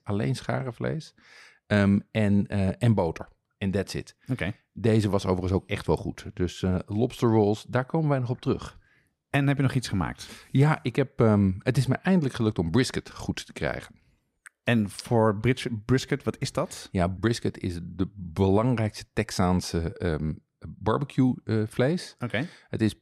alleen scharenvlees um, en, uh, en boter. En that's it. Okay. Deze was overigens ook echt wel goed. Dus uh, lobster rolls, daar komen wij nog op terug. En heb je nog iets gemaakt? Ja, ik heb, um, het is me eindelijk gelukt om brisket goed te krijgen. En voor brisket, wat is dat? Ja, brisket is de belangrijkste Texaanse... Um, Barbecue uh, vlees, okay. het is